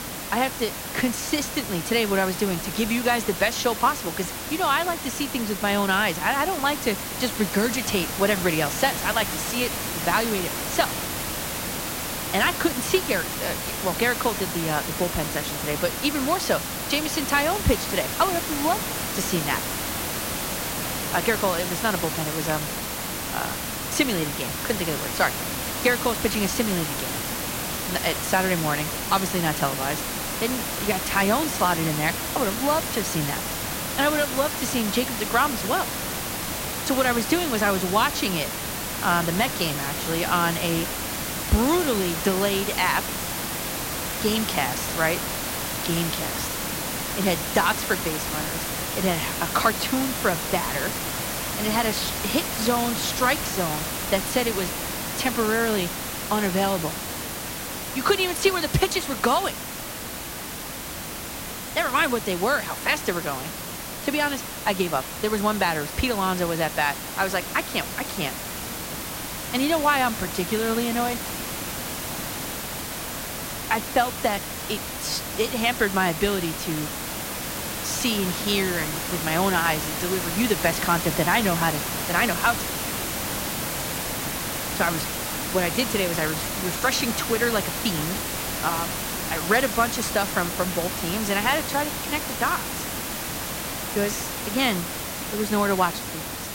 I have to consistently today what I was doing to give you guys the best show possible. Because you know I like to see things with my own eyes. I, I don't like to just regurgitate what everybody else says. I like to see it, evaluate it myself. And I couldn't see Garrett. Uh, well, Garrett Cole did the uh the bullpen session today, but even more so, Jamison Tyone pitched today. I would have loved to seen that. Uh, Garrett Cole, it was not a bullpen. It was a um, uh, simulated game. Couldn't think of the word. Sorry. Garrett Cole's pitching a simulated game It's Saturday morning, obviously not televised. Then you got Tyone slotted in there. I would have loved to have seen that. And I would have loved to have seen Jacob DeGrom as well. So what I was doing was I was watching it, uh, the Met game actually, on a brutally delayed app, Gamecast, right? Gamecast. It had dots for base runners. It had a cartoon for a batter, and it had a sh- hit zone, strike zone that said it was temporarily unavailable. You couldn't even see where the pitches were going. Never mind what they were, how fast they were going. To be honest, I gave up. There was one batter. It was Pete Alonzo was at bat. I was like, I can't, I can't. And you know why I'm particularly annoyed? I felt that it it hampered my ability to. See and hear and with my own eyes and deliver you the best content that I know how to that I know how to. so I was what I did today was I was refreshing Twitter like a fiend. Um, I read a bunch of stuff from from both teams, and I had to try to connect the dots because again, there was nowhere to watch the games.